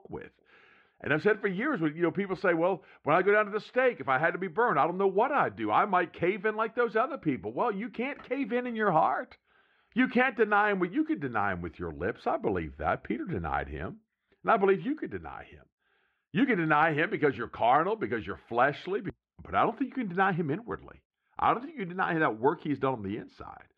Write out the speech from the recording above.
with? And I've said for years, you know, people say, well, when I go down to the stake, if I had to be burned, I don't know what I'd do. I might cave in like those other people. Well, you can't cave in in your heart. You can't deny him. You could deny him with your lips. I believe that. Peter denied him. And I believe you could deny him. You can deny him because you're carnal, because you're fleshly, but I don't think you can deny him inwardly. I don't think you can deny him that work he's done on the inside.